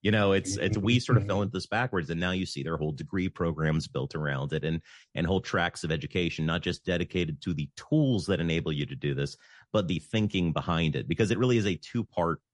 you know it's it's we sort of fell into this backwards and now you see their whole degree programs built around it and and whole tracks of education not just dedicated to the tools that enable you to do this but the thinking behind it because it really is a two part